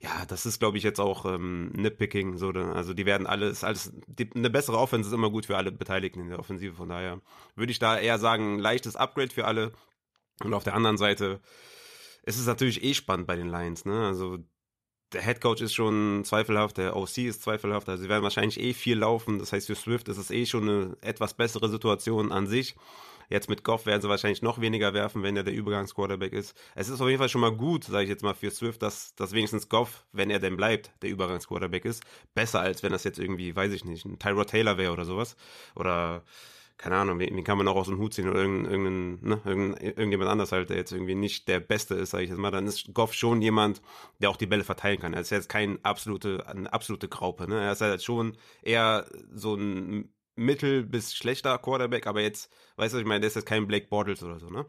ja, das ist glaube ich jetzt auch ähm, Nip-Picking. So, also die werden alles, alles die, eine bessere Offense ist immer gut für alle Beteiligten in der Offensive, von daher würde ich da eher sagen, leichtes Upgrade für alle. Und auf der anderen Seite ist es natürlich eh spannend bei den Lions. Ne? Also der Headcoach ist schon zweifelhaft, der OC ist zweifelhaft. Also sie werden wahrscheinlich eh viel laufen. Das heißt für Swift ist es eh schon eine etwas bessere Situation an sich. Jetzt mit Goff werden sie wahrscheinlich noch weniger werfen, wenn er der Übergangsquarterback ist. Es ist auf jeden Fall schon mal gut, sage ich jetzt mal, für Swift, dass, dass wenigstens Goff, wenn er denn bleibt, der Übergangsquarterback ist. Besser, als wenn das jetzt irgendwie, weiß ich nicht, ein Tyrod Taylor wäre oder sowas. Oder, keine Ahnung, wie, wie kann man auch aus dem Hut ziehen oder irgendein, ne, irgend, irgendjemand anders halt, der jetzt irgendwie nicht der Beste ist, sage ich jetzt mal, dann ist Goff schon jemand, der auch die Bälle verteilen kann. Er ist jetzt kein absolute, eine absolute Graupe, ne, Er ist halt jetzt schon eher so ein mittel bis schlechter Quarterback, aber jetzt, weißt du, ich meine, das ist jetzt kein Black bottles oder so, ne?